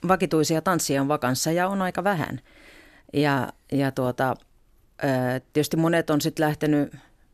vakituisia tanssia vakanssa ja on aika vähän. Ja, ja tuota, ä, Tietysti monet on sitten lähtenyt.